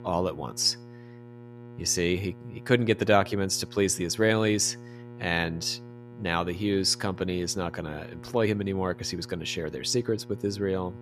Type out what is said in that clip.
all at once. You see, he, he couldn't get the documents to please the Israelis. And now the Hughes company is not going to employ him anymore because he was going to share their secrets with Israel,